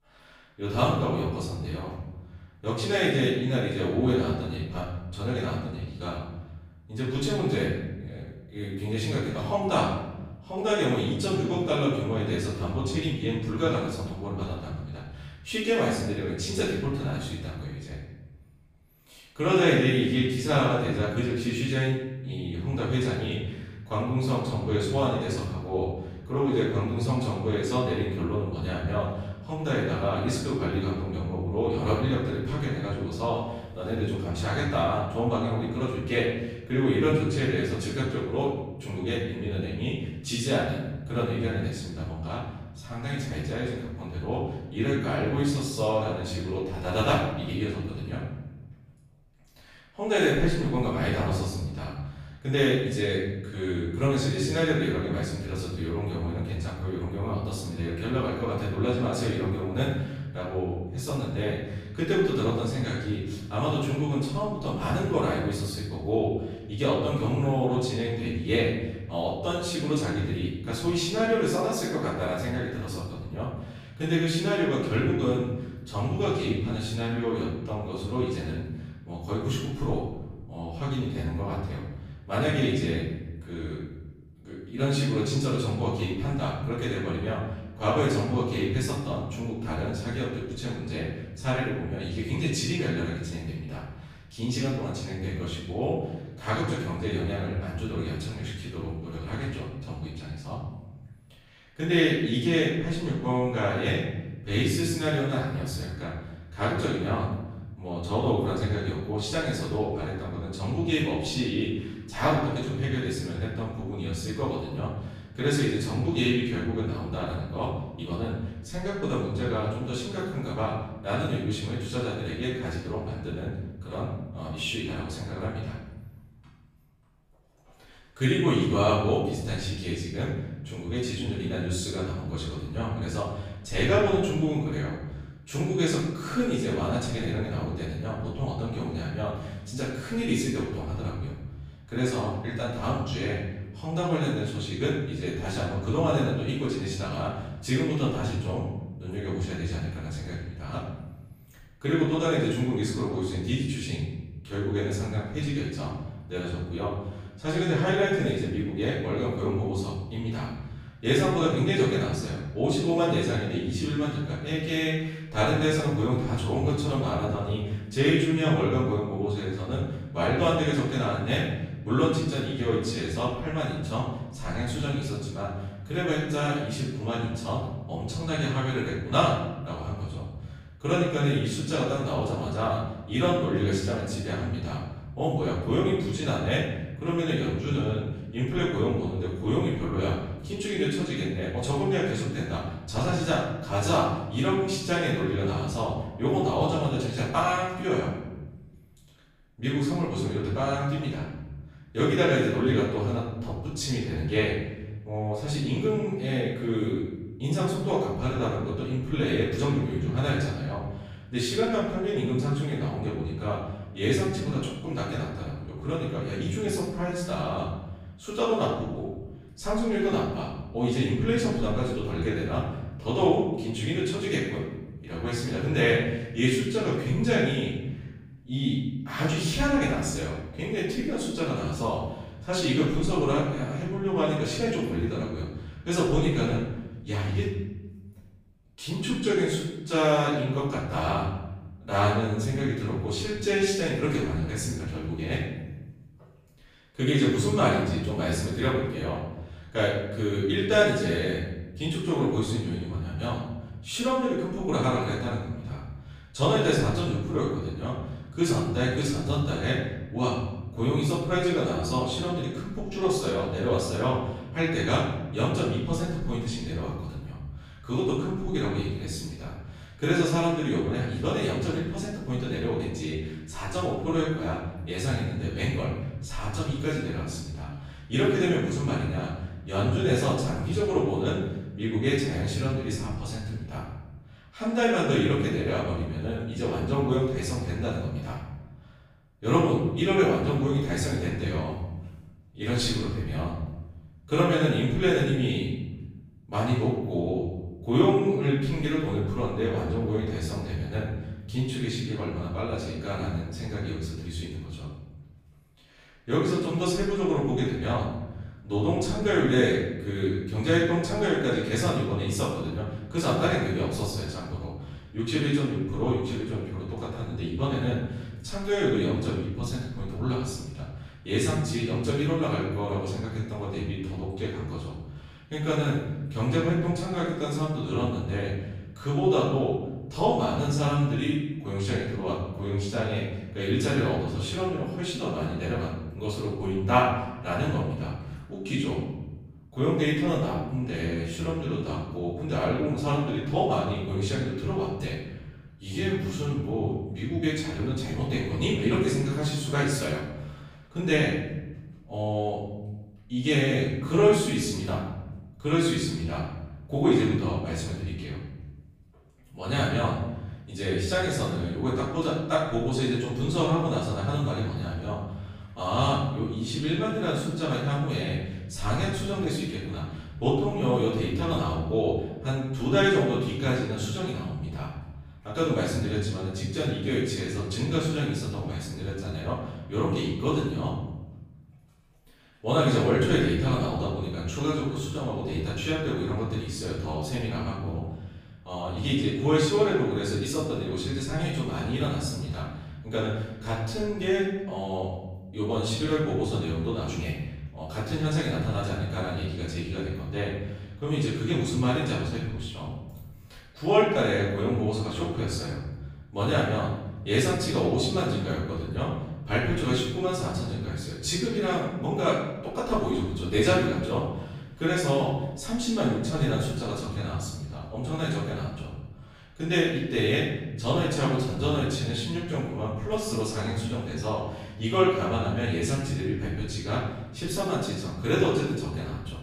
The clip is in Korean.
요 다음과 엮어서인데요. 역시나 이제 이날 이제 오후에 나왔던 예, 바, 저녁에 나왔던 얘기가 이제 부채 문제 굉장히 심각했던 헝다. 헝다 경우 2.6억 달러 규모에 대해서 담보 책임 이행 불가 가능성 통보를 받았다는 겁니다. 쉽게 말씀드리면 진짜 디폴트 날수 있다는 거예요 이제 그러자 이제 이게 기사화가 되자 그 즉시 휴자인 이 헝다 회장이 광둥성 정부에 소환이 돼서 가고 그러고 이제 광둥성 정부에서 내린 결론은 뭐냐면 헝다에다가 리스크 관리 감독 명목으로 여러 인력들을 파견해가지고서 너네들 좀 감시하겠다 좋은 방향으로 이끌어줄게 그리고 이런 조치에 대해서 즉각적으로 중국의 인민은행이 지지하는 그런 의견을 냈습니다. 뭔가 상당히 잘 짜여진 각권대로 이럴 까 알고 있었어 라는 식으로 다다다닥 이게 이어졌거든요. 헝대에 대해 86권과 많이 다뤘었습니다. 근데 이제 그 그러면서 이제 시나리오도 여러 개 말씀드렸었죠. 이런 경우에는 괜찮고, 이런 경우는 어떻습니다. 이렇게 흘러갈 것 같아요. 놀라지 마세요. 이런 경우는라고 했었는데, 그때부터 들었던 생각이 아마도 중국은 처음부터 많은 걸 알고 있었을 거고, 이게 어떤 경로로 진행되기에 어떤 식으로 자기들이 그러니까 소위 시나리오를 써놨을 것 같다라는 생각이 들었었거든요. 근데 그 시나리오가 결국은 정부가 개입하는 시나리오였던 것으로 이제는 거의 99% 확인이 되는 것 같아요. 만약에 이제 그, 그 이런 식으로 진짜로 정부가 개입한다 그렇게 돼버리면 과거에 정부가 개입했었던 중국 다른 사기업들 부채 문제 사례를 보면 이게 굉장히 질이 멸렬하게 진행됩니다. 긴 시간 동안 진행될 것이고 가급적 경제 영향을 안 주도록 연착륙 시키도록 노력을 하겠죠 정부 입장에서. 근데 이게 86번가의 베이스 시나리오는 아니었어요. 그러니까 가급적이면 뭐, 저도 그런 생각이었고, 시장에서도 바랬던 것은 정부 개입 없이 잘 어떻게 좀 해결됐으면 했던 부분이었을 거거든요. 그래서 이제 정부 개입이 결국은 나온다라는 거, 이거는 생각보다 문제가 좀더 심각한가 봐라는 의구심을 투자자들에게 가지도록 만드는 그런 어, 이슈이다라고 생각을 합니다. 그리고 이거하고 비슷한 시기에 지금 중국의 지준율이나 뉴스가 나온 것이거든요. 그래서 제가 보는 중국은 그래요. 중국에서 큰 이제 완화책이나 이런 게 나올 때는요, 보통 어떤 경우냐 하면 진짜 큰 일이 있을 때 보통 하더라고요. 그래서 일단 다음 주에 헝다 관련된 소식은 이제 다시 한번 그동안에는 또 잊고 지내시다가 지금부터는 다시 좀 눈여겨보셔야 되지 않을까라는 생각입니다. 그리고 또 다른 이제 중국 리스크로 보일 수 있는 디지 추싱 결국에는 상장 폐지 결정 내려졌고요 사실 근데 하이라이트는 이제 미국의 월간 고용보고서입니다. 예상보다 굉장히 적게 나왔어요. 55만 예상했는데 21만 증가. 에게 다른 데에서는 고용 다 좋은 것처럼 말하더니 제일 중요한 월간 고용 보고서에서는 말도 안 되게 적게 나왔네. 물론 직전 2개월치에서 8만 2천 상향 수정이 있었지만 그래봤자 29만 2천 엄청나게 하회를 했구나라고 한 거죠. 그러니까는 이 숫자가 딱 나오자마자 이런 논리가 시장을 지배합니다. 어 뭐야 고용이 부진하네 그러면은 연준은 인플레 고용 보는데 고용이 별로야 긴축이 늦춰지겠네 어 저금리가 계속된다 자산시장 가자 1억 시장의 논리가 나와서 요거 나오자마자 증시가 빵 뛰어요 미국 선물 보시면 요때 빵뜁니다 여기다가 이제 논리가 또 하나 덧붙임이 되는 게어 사실 임금의 그 인상 속도가 가파르다는 것도 인플레의 부정적 요인 중 하나였잖아요. 근데 시간당 평균 임금 상승률 나온 게 보니까 예상치보다 조금 낮게 나왔다라는 거죠. 그러니까 야, 이중에서 프라이즈다. 숫자도 나쁘고 상승률도 나빠. 어, 이제 인플레이션 부담까지도 덜게 되나? 더더욱 긴축이 늦춰지겠군. 이라고 했습니다. 근데 이게 숫자가 굉장히 이 아주 희한하게 나왔어요. 굉장히 특이한 숫자가 나와서 사실 이걸 분석을 해 보려고 하니까 시간이 좀 걸리더라고요. 그래서 보니까는 야, 이게 긴축적인 숫자인 것 같다 라는 생각이 들었고 실제 시장이 그렇게 반응을 했습니다 결국에 그게 이제 무슨 말인지 좀 말씀을 드려 볼게요 그그 그러니까 일단 이제 긴축적으로 보일 수 있는 요인이 뭐냐면 실업률이 큰 폭으로 하락을 했다는 겁니다 전월대 4.6% 였거든요 그 전달 그 전전달에 우와 고용이 서프라이즈가 나와서 실업률이 큰폭 줄었어요 내려왔어요 할 때가 0.2% 포인트씩 내려왔거든요. 그것도 큰 폭이라고 얘기를 했습니다. 그래서 사람들이 이번에, 이번에 0.1% 포인트 내려오겠지. 4.5%일 거야. 예상했는데 웬걸. 4.2까지 내려왔습니다. 이렇게 되면 무슨 말이냐? 연준에서 장기적으로 보는 미국의 자연 실업률이 4%입니다. 한 달만 더 이렇게 내려와 버리면 이제 완전 고용 달성 된다는 겁니다. 여러분 1월에 완전 고용이 달성이 된대요. 이런 식으로 되면 그러면은, 인플레는 이미 많이 높고, 고용을 핑계로 돈을 풀었는데, 완전 고용이 달성되면은, 긴축의 시기가 얼마나 빨라질까라는 생각이 여기서 들수 있는 거죠. 여기서 좀더 세부적으로 보게 되면, 노동 참가율에 그 경제활동 참가율까지 개선이 이번에 있었거든요. 그 전달엔 그게 없었어요, 참고로. 61.6%, 61.6% 똑같았는데 이번에는 참가율도 0.2%포인트 올라갔습니다. 예상치 0.1 올라갈 거라고 생각했던 거 대비 더 높게 간 거죠. 그러니까는 경제활동 참가했던 사람도 늘었는데 그보다도 더 많은 사람들이 고용시장에 들어와 고용시장에 그러니까 일자리를 얻어서 실업률은 훨씬 더 많이 내려간 것으로 보인다라는 겁니다. 웃기죠. 고용 데이터는 나쁜데 실업률은 낮고 근데 알고 보면 사람들이 더 많이 고용시장에도 들어왔대. 이게 무슨 뭐 미국의 자료는 잘못된 거니 막 이렇게 생각하실 수가 있어요. 근데 어 이게 그럴 수 있습니다. 그럴 수 있습니다. 그거 이제부터 말씀을 드릴게요. 뭐냐하면. 이제 시장에서는 요거 딱보고서 딱 이제 좀 분석을 하고 나서 나 하는 말이 뭐냐면 아, 요 21만이라는 숫자가 향후에 상향 수정될 수 있겠구나. 보통요, 요 데이터가 나오고 한두달 정도 뒤까지는 수정이 나옵니다. 아까도 말씀드렸지만은 직전 2개월치에서 증가 수정이 있었다고 말씀드렸잖아요. 요런 게 있거든요. 워낙 이제 월초에 데이터가 나오다 보니까 추가적으로 수정하고 데이터 취합되고 이런 것들이 있어요. 더세밀화 하고 어 이게 이제 9월 10월에도 그래서 있었던 일이고 실제 상향이 좀 많이 일어났습니다 그러니까 는 같은 게요번 어, 11월 보고서 내용도 나중에 어, 같은 현상이 나타나지 않을까라는 얘기가 제기가 된 건데 그러면 이제 그게 무슨 말인지 한번 살펴보시죠 9월 달에 고용보고서가 쇼크였어요 뭐냐면 하 예상치가 50만 증가였거든요 발표치가 19만 4천 증가했어요 지금이랑 뭔가 똑같아 보이죠 그렇죠? 데자뷰 같죠? 그래서 30만 6천이라는 숫자가 적게 나왔습니다. 엄청나게 적게 나왔죠. 근데 이때에 전월치하고 전전월치는 16.9만 플러스로 상향 수정돼서 이걸 감안하면 예상치 대비 발표치가 13만 7천 그래도 어쨌든 적게 나왔죠.